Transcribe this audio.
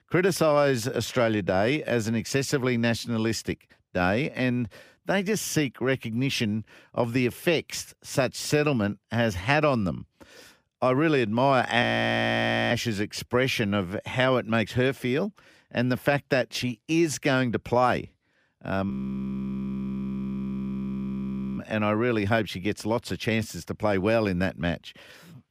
criticize Australia Day as an excessively nationalistic day and they just seek recognition of the effects such settlement has had on them I really admire Ash's expression of how it makes her feel and the fact that she is going to play. Um, and I really hope she gets lots of chances to play well in that match.